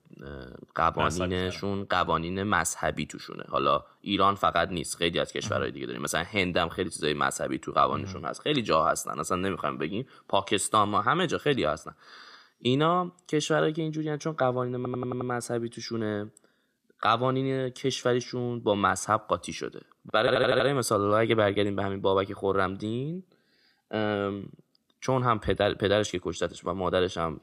قوانینشون قوانین مذهبی توشونه حالا ایران فقط نیست خیلی از کشورایی دیگه داریم مثلا هندم خیلی چیزای مذهبی تو قوانینشون هست خیلی جا هستن اصلا نمیخوام بگیم پاکستان ما همه جا خیلی هستن اینا کشورهایی که اینجوریان یعنی چون قوانین مذهبی توشونه قوانین کشوریشون با مذهب قاطی شده برای مثال اگه برگردیم به همین بابک خرم چون هم پدر، پدرش که کشتتش و مادرش هم